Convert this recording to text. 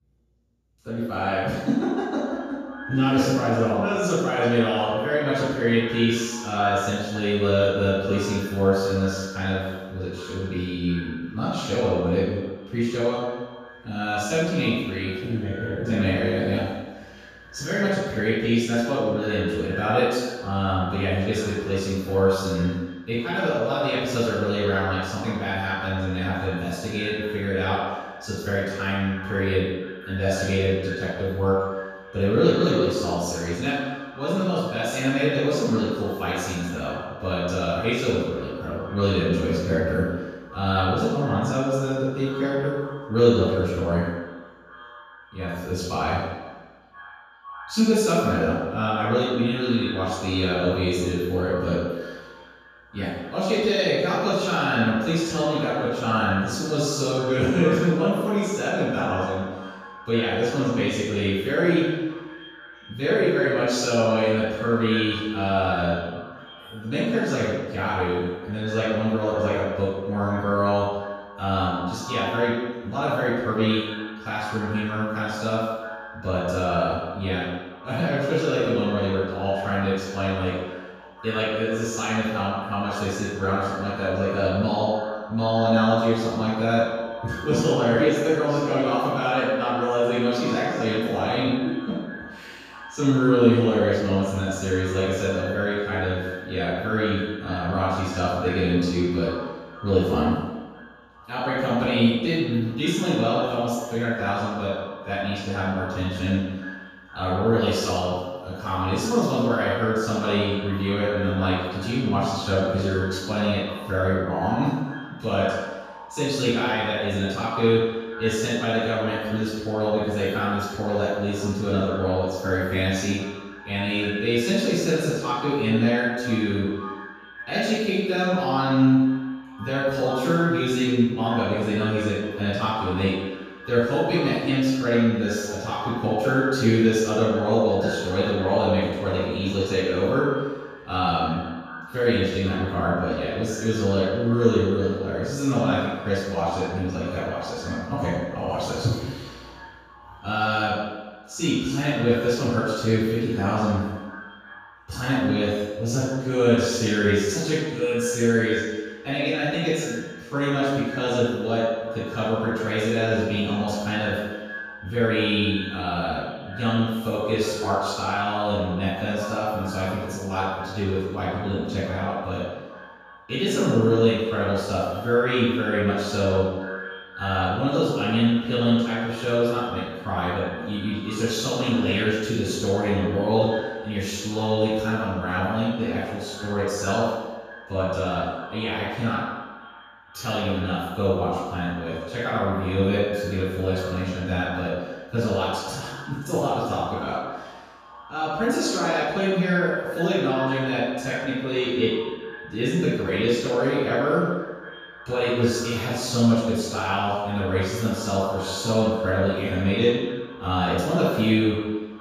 not a surprise at all doesn't surprise me at all very much a period piece uh essentially the the policing force in this kind of was it would it be not showa would it be pre-showa uh, 1783 Tin may area Tin may area yeah so very much a period piece and that's what we really enjoyed about it um but yeah he's basically placing force and it kind of a lot of the episodes are really around like something bad happens and they have to investigate it to figure it out. So it's very time period investigative detective work. But it really, really, really solid series. Now wasn't the most best animated. There was some really cool fight scenes though. But Hazel uh, was really incredible. Really did enjoy his character. Uh, was it Amanza was the the thief character? Really loved her story. Yeah, the spy. Some good stuff in there though. Um, I really we didn't really need to watch the uh, OVAS they did for it, but. Yeah. Oshiete Gakko-chan or please tell me Gakko-chan. This one was so good. 147,000. But yeah, this one's basically very very very much so in the pervy uh the main character is like a gadu and then there's like one girl that was like a bookworm girl. Um just yeah, very a lot of very pervy classroom humor kind of stuff. But uh yeah. I especially like the one where they were all trying to explain like it like is a sign of how how much they sleep around or something like that. It was like a mall mall analogy or something like that. It was hilarious. The girl's just going off about it and not realizing what she's actually implying. Some really hilarious moments in that series. Like I said, though, very kind of yeah, very uh, raunchy stuff that they get into, but really fun. Outbreak Company did decently well with almost three hundred thousand, but that needs to have more attention. Uh, really solid. A comedy. This is one of those ones where I heard somebody review it, and I'm like, "Did you even watch the show? Because you're explaining it very wrong." but essentially, a guy that is an otaku is sent by the government through this portal because they found this portal that leads into another world. that's very fantasy, and they they essentially send this otaku in there to educate them on their culture using manga because they know he's a, an otaku, and they. They're hoping that him spreading this otaku culture to this other world will destroy the world and make it to where they can easily take it over. Um, very interesting in that regard, but yeah, it was it was really really hilarious. This is the one I think Chris watched it and he was like, "You got to watch this." And I'm like, "Okay, I'll watch this." uh, let's see, Planet With this one hurts too. Fifty thousand. Planet With was a good series. Such a good series. And again, I think it's pretty much because of what the cover portrays it as, as being almost kind of very uh, young focused art style and mecca and stuff. And so I think that's a lot to do with why people didn't check it out. But it did some really incredible stuff. Very, very much so uh, one of those onion peeling type of shows. Not that you cry, but you, you, it's, there's so many layers to the story and the world, and you're slowly kind of unraveling the actual story itself. But. Uh, yeah, I cannot tell you enough. Go watch Planet with. Check out our review of it so get a full explanation of that. But because a lot to t- it's a lot to talk about. Uh, Princess Stride, I put in here, fully acknowledging that technically it isn't the greatest story ever, but it was. It had so much good style, and the races themselves were so incredibly animated. Uh, it's one of the few.